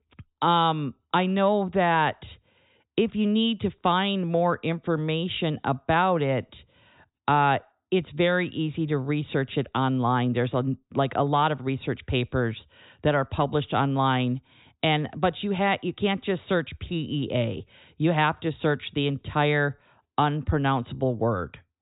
um, I know that if you need to find more information about it, uh, it's very easy to research it online. There is like a lot of research papers that are published online, and but you have you can't just search PEA; you have to search the entire unpronounceable word.